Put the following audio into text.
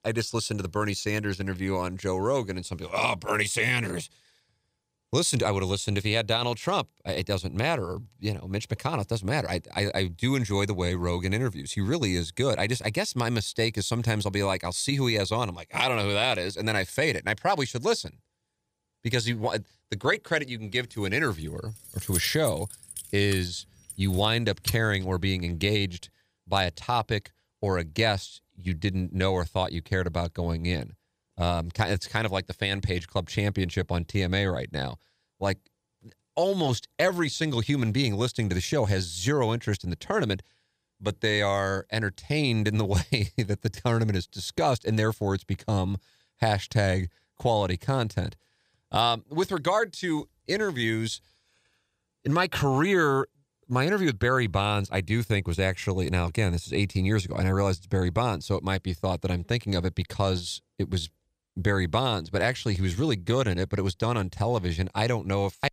I just listened to the Bernie Sanders interview on Joe Rogan and some people, Oh, Bernie Sanders listened. I would have listened if he had Donald Trump. I, it doesn't matter. Or, you know, Mitch McConnell, it doesn't matter. I, I, I do enjoy the way Rogan interviews. He really is good. I just, I guess my mistake is sometimes I'll be like, I'll see who he has on. I'm like, I don't know who that is. And then I fade it and I probably should listen. Because the great credit you can give to an interviewer or to a show is you wind up caring or being engaged by a topic or a guest you didn't know or thought you cared about going in. Um, it's kind of like the Fan Page Club Championship on TMA right now. Like almost every single human being listening to the show has zero interest in the tournament, but they are entertained in the way that the tournament is discussed, and therefore it's become hashtag quality content. Um, with regard to interviews, in my career, my interview with Barry Bonds, I do think was actually, now again, this is 18 years ago, and I realized it's Barry Bonds, so it might be thought that I'm thinking of it because it was Barry Bonds, but actually he was really good in it, but it was done on television. I don't know if I